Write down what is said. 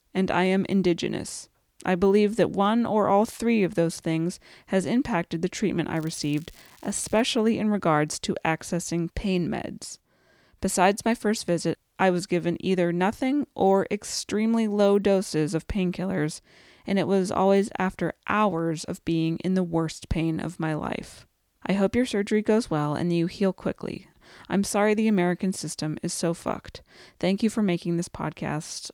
and I am indigenous. I believe that one or all three of those things has impacted the treatment I received, especially in regards to accessing pain meds. Besides my first visit, I was given either nothing or extremely low doses of painkillers, and it was always after hours of being in the worst pain of my life. I hope your surgery goes well and you heal quickly. I'm sorry the American system is so fucked. Thank you for making this podcast.